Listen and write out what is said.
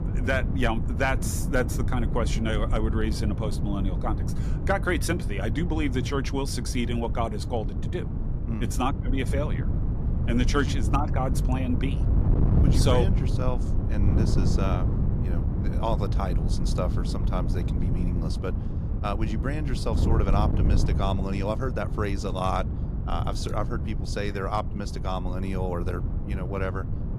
that you know that's that's the kind of question I, I would raise in a post-millennial context i got great sympathy i do believe the church will succeed in what god has called it to do mm. it's not going to be a failure and the church is not god's plan b would you so, brand yourself and this is uh you know all the titles and stuff or sometimes they can be meaningless but uh would you brand yourself sort of an optimistic millennial i've heard that phrase a lot uh, i've i've heard people say they're optimistic millennial or they're you know whatever